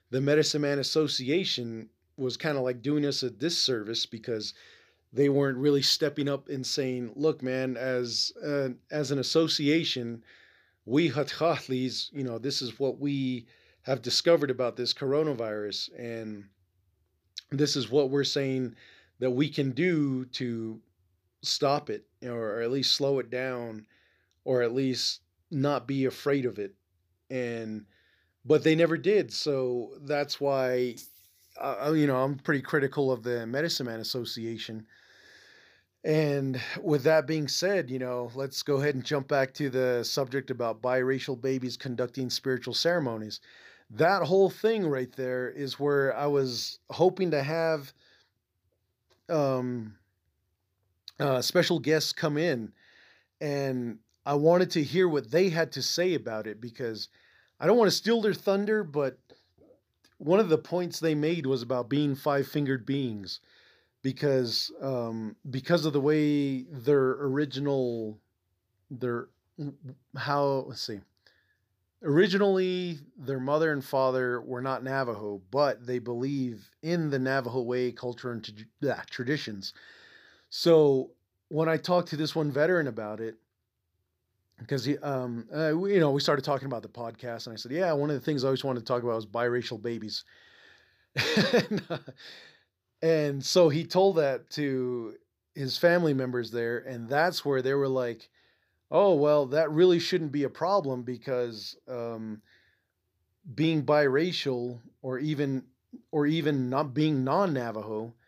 the medicine man association was kind of like doing us a disservice because they weren't really stepping up and saying look man as uh, as an association we had you know this is what we have discovered about this coronavirus and this is what we're saying that we can do to stop it or at least slow it down or at least not be afraid of it and but they never did so that's why uh, you know I'm pretty critical of the medicine man Association and with that being said you know let's go ahead and jump back to the subject about biracial babies conducting spiritual ceremonies that whole thing right there is where I was hoping to have um uh, special guests come in and I wanted to hear what they had to say about it because I don't want to steal their thunder but one of the points they made was about being five-fingered beings because, um, because of the way their original their how let's see originally their mother and father were not navajo but they believe in the navajo way culture and tra- blah, traditions so when i talked to this one veteran about it because he, um uh, we, you know we started talking about the podcast and I said yeah one of the things I always wanted to talk about was biracial babies and, uh, and so he told that to his family members there and that's where they were like oh well that really shouldn't be a problem because um, being biracial or even or even not being non navajo